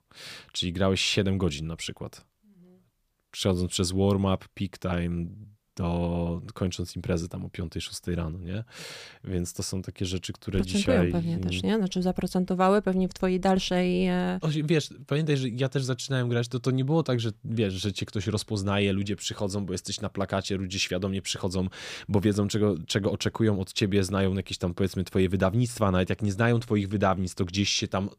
czyli grałeś 7 godzin na przykład. Przechodząc przez warm-up, peak time. To kończąc imprezę, tam o 5, 6 rano, nie? Więc to są takie rzeczy, które Począc dzisiaj. pewnie też, nie? Znaczy zaprocentowały pewnie w Twojej dalszej. O, wiesz, pamiętaj, że ja też zaczynałem grać, to to nie było tak, że wiesz, że cię ktoś rozpoznaje, ludzie przychodzą, bo jesteś na plakacie, ludzie świadomie przychodzą, bo wiedzą, czego, czego oczekują od ciebie, znają jakieś tam powiedzmy Twoje wydawnictwa. Nawet jak nie znają Twoich wydawnictw, to gdzieś się tam